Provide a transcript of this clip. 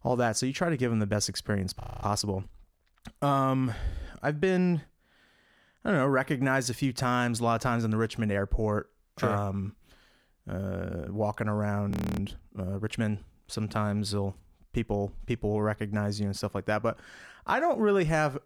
all that so you try to give them the best experience possible. Um I've been I don't know recognized a few times, a lot of times in the Richmond airport True. um uh, walking around uh, Richmond sometimes people people will recognize you and stuff like that but I don't really have